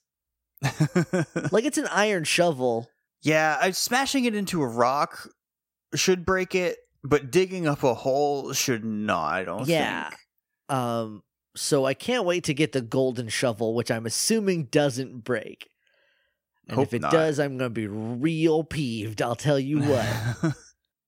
like it's an iron shovel. Yeah, I'm smashing it into a rock should break it, but digging up a hole should not. I don't yeah. think. Um so I can't wait to get the golden shovel, which I'm assuming doesn't break. And Hope if it not. does, I'm gonna be real peeved, I'll tell you what.